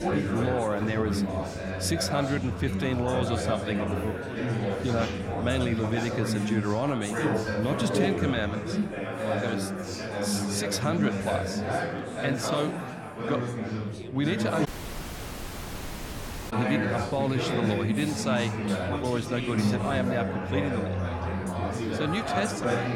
law and there is 615 laws or something in the book. Yeah. You know, mainly Leviticus and Deuteronomy. Not just mm. 10 commandments, there was 600 plus. Mm. And so got, we need to understand He didn't abolish the law. He didn't say, mm. the law is no good. He said, I am now completing the law. Mm. So, New Testament,